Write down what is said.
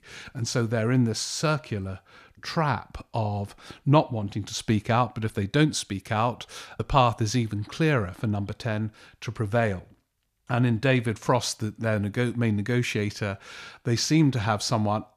And so they're in this circular. Trap of not wanting to speak out, but if they don't speak out, the path is even clearer for number 10 to prevail. And in David Frost, their main negotiator, they seem to have someone